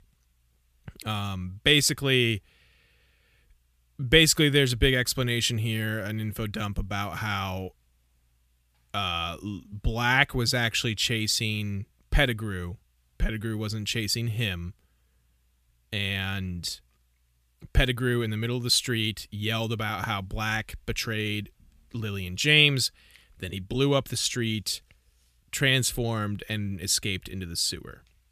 Um, basically, basically, there's a big explanation here, an info dump about how uh, Black was actually chasing Pettigrew. Pettigrew wasn't chasing him, and Pettigrew, in the middle of the street, yelled about how Black betrayed Lillian James. Then he blew up the street. Transformed and escaped into the sewer.